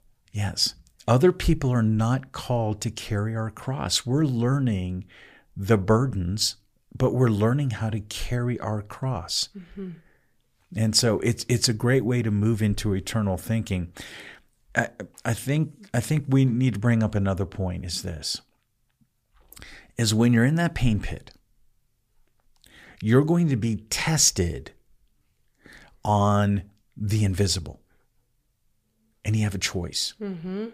Yes. Other people are not called to carry our cross. We're learning the burdens, but we're learning how to carry our cross. Mm -hmm. And so it's, it's a great way to move into eternal thinking. I, I think, I think we need to bring up another point is this, is when you're in that pain pit, you're going to be tested on the invisible. And you have a choice.